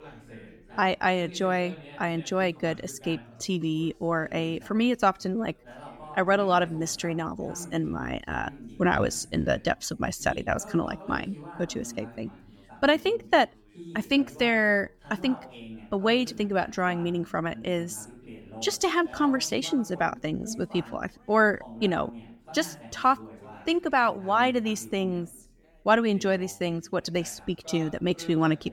I I enjoy I enjoy a good escape TV or a. For me, it's often like I read a lot of mystery novels in my uh, when I was in the depths of my study. That was kind of like my go to escape thing. But I think that I think there I think a way to think about drawing meaning from it is just to have conversations about things with people. Or you know, just talk, think about why do these things. Why do we enjoy these things? What do they speak to that makes me want to